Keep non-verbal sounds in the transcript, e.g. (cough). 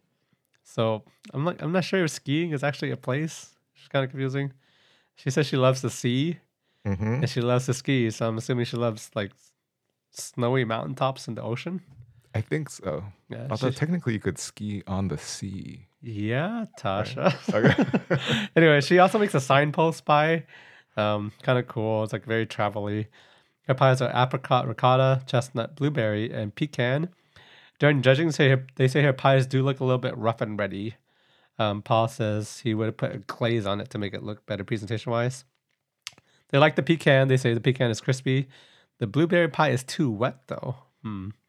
So I'm not I'm not sure if skiing is actually a place. It's kind of confusing. She says she loves the sea mm-hmm. and she loves the ski, so I'm assuming she loves like snowy mountaintops in the ocean. I think so. Yeah, Although she, she... technically you could ski on the sea. Yeah, Tasha. Sorry. Sorry. (laughs) (laughs) anyway, she also makes a signpost pie. Um, kind of cool. It's like very travel Her pies are apricot, ricotta, chestnut, blueberry, and pecan. During judging, they say her pies do look a little bit rough and ready. Um, Paul says he would have put glaze on it to make it look better presentation-wise. They like the pecan. They say the pecan is crispy. The blueberry pie is too wet, though. Hmm.